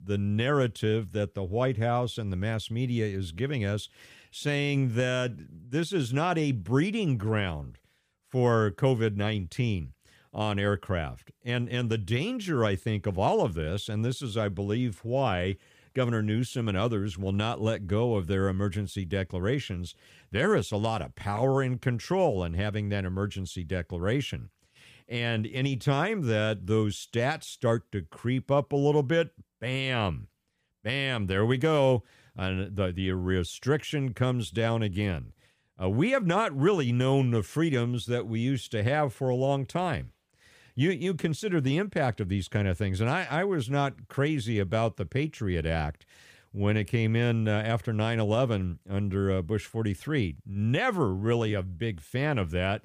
the narrative that the White House and the mass media is giving us, saying that this is not a breeding ground for COVID 19. On aircraft and, and the danger, I think, of all of this, and this is, I believe, why Governor Newsom and others will not let go of their emergency declarations. There is a lot of power and control in having that emergency declaration. And any time that those stats start to creep up a little bit, bam, bam, there we go, and the, the restriction comes down again. Uh, we have not really known the freedoms that we used to have for a long time. You, you consider the impact of these kind of things. And I, I was not crazy about the Patriot Act when it came in uh, after 9 11 under uh, Bush 43. Never really a big fan of that.